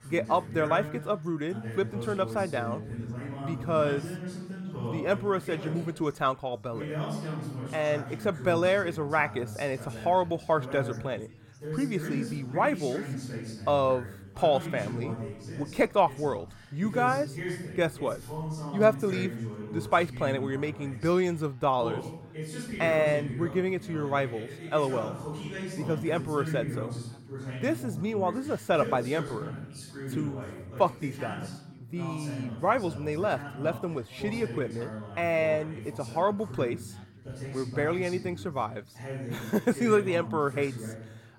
get up their life gets uprooted, flipped and turned upside down because the emperor said you're moving to a town called Bel-Air. and except Belair is a arrakis and it's a horrible harsh desert planet previously, the rivals of Paul's family were kicked off world. you guys guess what you have to leave the spice planet where you're making billions of dollars and we're giving it to your rivals lol because the emperor said so this is meanwhile this is a setup by the emperor to fuck these guys the rivals when they left left them with shitty equipment and it's a horrible place where barely anything survives it seems like the emperor hates